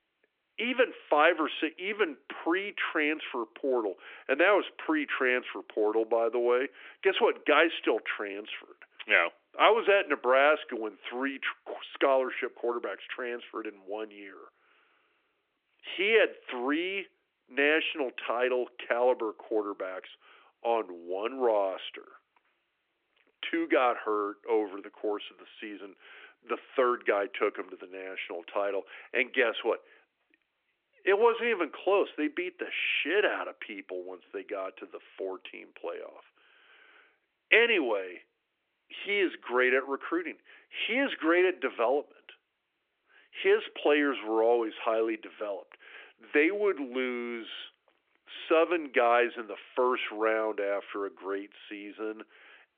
Even five or six, even pre transfer portal, and that was pre transfer portal, by the way. Guess what? Guys still transferred. Yeah. I was at Nebraska when three scholarship quarterbacks transferred in one year. He had three national title caliber quarterbacks on one roster. Two got hurt over the course of the season. The third guy took him to the national title. And guess what? It wasn't even close. They beat the shit out of people once they got to the 14 playoff. Anyway, he is great at recruiting. He is great at development. His players were always highly developed. They would lose seven guys in the first round after a great season,